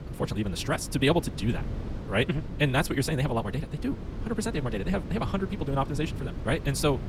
unfortunately even the stress to be able to do that right mm-hmm. And that's what you're saying they have a lot more data. They do. 100% they have more data. They have they have 100 people doing optimization for them, right? And so